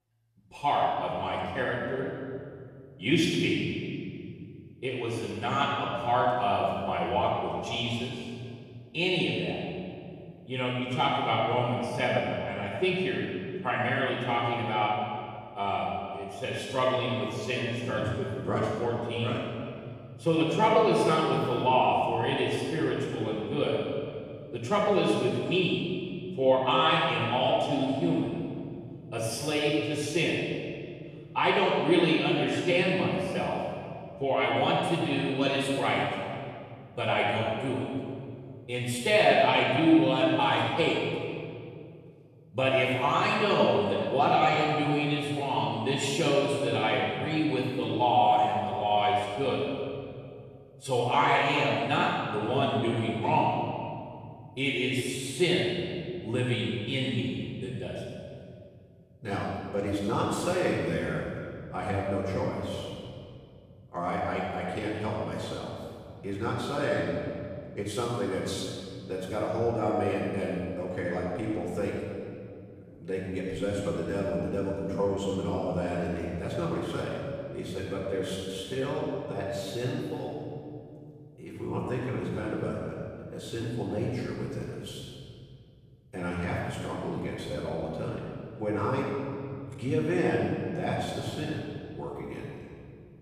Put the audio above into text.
part of my character Used to be, it was a, not a part of my walk with Jesus, any of that. You know, you talked about Romans 7, and I, and I think you're primarily talking about uh, it, says struggling with sin, starts mm-hmm. with right. verse 14. Right. So the trouble is not with the law, for it is spiritual and good. The trouble is with me, for I am all too human, a slave to sin. I don't really understand myself, for I want to do what is right, but I don't do it. Instead, I do what I hate. But if I know that what I am doing is wrong, this shows that I agree with the law and the law is good. So I am not the one doing wrong. It is sin living in me that does it. Now, but he's not saying there, I have no choice or I, I can't help myself. He's not saying it's something that's, that's got a hold on me and, and, okay, like people think they can get possessed by the devil and the devil controls them and all of that. And it, that's not what he's saying. He said, but there's still that sinful, if we want to think of it as kind of a, a, a sinful nature within us. And I have to struggle against that all the time. When I give in, that's the sin working in me.